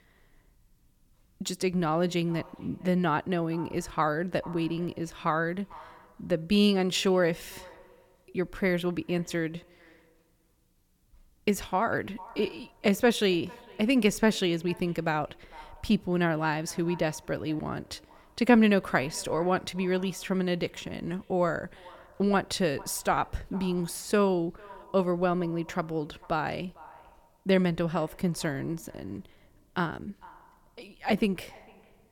just acknowledging that the not knowing is hard, that waiting is hard, the being unsure if your prayers will be answered is hard. It, especially, I think especially as we think about people in our lives who we desperately want to come to know Christ or want to be released from an addiction or want to stop being so overwhelmingly troubled by their mental health concerns and um I think